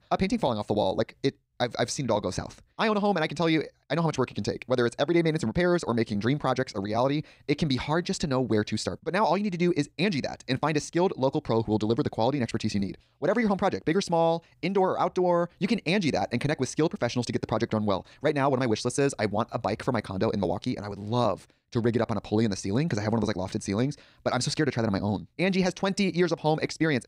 a painting falling off the wall like it i've, I've seen it all go south i own a home and i can tell you I know how much work it can take. Whether it's everyday maintenance and repairs or making dream projects a reality, it can be hard just to know where to start. But now all you need to do is Angie that and find a skilled local pro who will deliver the quality and expertise you need. Whatever your home project, big or small, indoor or outdoor, you can Angie that and connect with skilled professionals to get the project done well. Right now, one of my wish lists is I want a bike for my condo in Milwaukee and I would love to rig it up on a pulley in the ceiling cuz I have one of those like lofted ceilings, but I'm so scared to try that on my own. Angie has 20 years of home experience